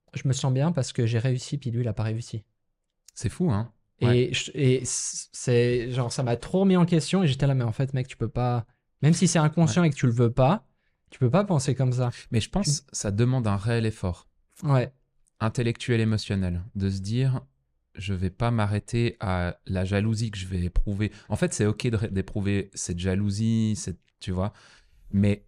je me sens bien parce que j'ai réussi puis lui il a pas réussi c'est fou hein et ouais. je, et c'est genre ça m'a trop mis en question et j'étais là mais en fait mec tu peux pas même si c'est inconscient ouais. et que tu le veux pas, tu peux pas penser comme ça. Mais je pense, tu... que ça demande un réel effort. Ouais. Intellectuel, émotionnel. De se dire, je vais pas m'arrêter à la jalousie que je vais éprouver. En fait, c'est ok d'éprouver cette jalousie, cette, tu vois. Mais